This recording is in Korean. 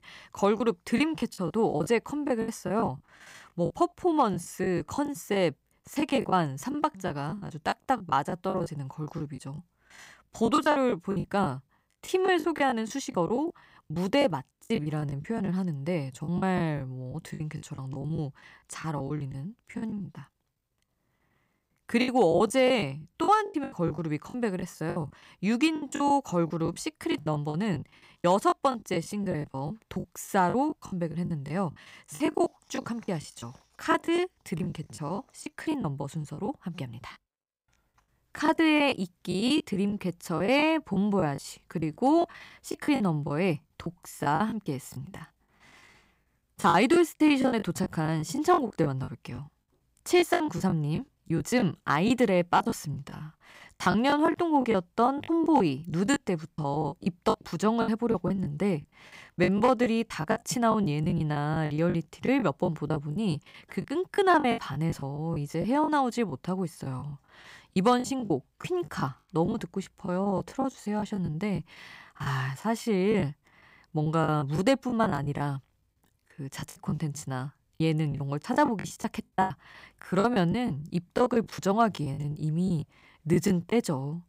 걸그룹 드림캐쳐도 어제 컴백을 했어요. 뭐 퍼포먼스 컨셉 세계관 삼박자가 아주 딱딱 맞아 떨어지는 걸그룹이죠. 보도 자료를 보니까 팀을 소개하는 수식어로 무대 맛집이라는 표현을 하는데 정말 뭐 드림캐처랑 너무 잘 어울리는 표현입니다. 그리고 어제 또한 팀의 걸그룹이 컴백을 했어요. 6인조 걸그룹 시크릿 넘버는 여섯 번째 싱글 앨범 독사로 컴백을 했는데요. 세곡쭉 함께하시죠. 카드, 드림캐처, 시크릿 넘버 순서로 함께합니다. 카드의 이끼, 드림캐처의 봄보야지, 그리고 시크릿 넘버의 독사 함께했습니다. 자, 아이돌 스테이션에 도착한 신청곡들 만나볼게요. 7393님, 요즘 아이들에 빠졌습니다. 작년 활동곡이었던 톰보이, 누드 때부터 입덕 부정을 해보려고 했는데 멤버들이 다 같이 나온 예능이나 리얼리티를 몇번 보다 보니 그 끈끈함에 반해서 이제 헤어나오질 못하고 있어요. 이번 신곡 퀸카 너무 듣고 싶어요. 틀어주세요 하셨는데 아, 사실... 뭔가, 무대뿐만 아니라, 그, 자체 콘텐츠나, 예능 이런 걸 찾아보기 시작했다. 그러면은, 입덕을 부정하기에는 이미 늦은 때죠.